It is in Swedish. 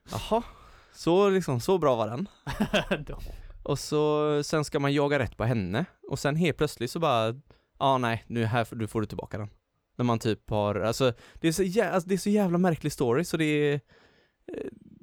Jaha, så liksom, så bra var den. Och så sen ska man jaga rätt på henne och sen helt plötsligt så bara, ja ah, nej, nu, här, nu får du tillbaka den. När man typ har, alltså det, jä- alltså det är så jävla märklig story så det är